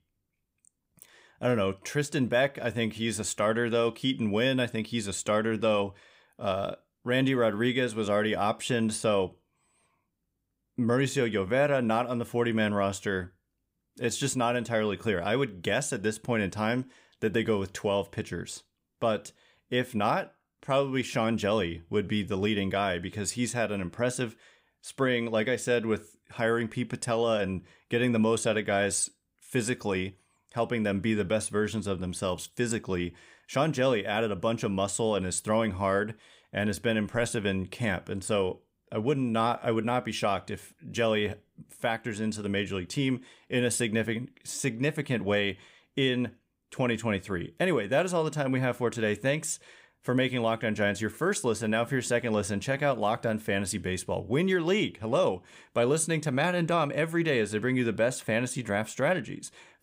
I don't know, Tristan Beck. I think he's a starter though. Keaton Wynn. I think he's a starter though. Uh, Randy Rodriguez was already optioned. So Mauricio Yovera, not on the 40 man roster. It's just not entirely clear. I would guess at this point in time that they go with 12 pitchers, but if not, probably Sean Jelly would be the leading guy because he's had an impressive... Spring, like I said, with hiring Pete Patella and getting the most out of guys physically, helping them be the best versions of themselves physically. Sean Jelly added a bunch of muscle and is throwing hard and has been impressive in camp. And so I wouldn't not I would not be shocked if Jelly factors into the major league team in a significant significant way in 2023. Anyway, that is all the time we have for today. Thanks. For making Lockdown Giants your first listen. Now, for your second listen, check out Lockdown Fantasy Baseball. Win your league! Hello! By listening to Matt and Dom every day as they bring you the best fantasy draft strategies.